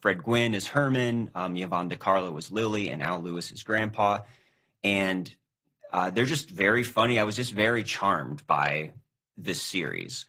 Gwynn is Herman, um, Yvonne DiCarlo is Lily, and Al Lewis is Grandpa. And uh, they're just very funny. I was just very charmed by this series.